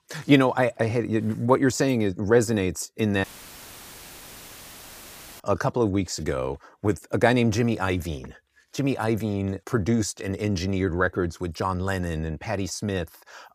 You know, I, I had, what you're saying is, resonates in that a couple of weeks ago with a guy named Jimmy Iveen. Jimmy Iovine produced and engineered records with John Lennon and Patti Smith